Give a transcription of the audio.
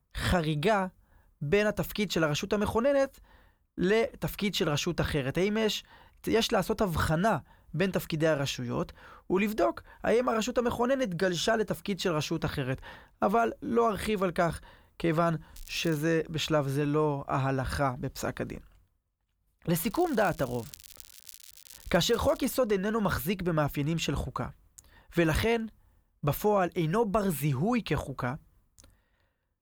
חריגה בין התפקיד של הרשות המכוננת לתפקיד של רשות אחרת? האם יש, יש לעשות הבחנה בין תפקידי הרשויות ולבדוק האם הרשות המכוננת גלשה לתפקיד של רשות אחרת? אבל לא ארחיב על כך, כיוון שזה בשלב זה לא ההלכה בפסק הדין. לסיכום דעת הרוב, כאשר חוק יסוד איננו מחזיק במאפיינים של חוקה, ולכן בפועל אינו בר זיהוי כחוקה,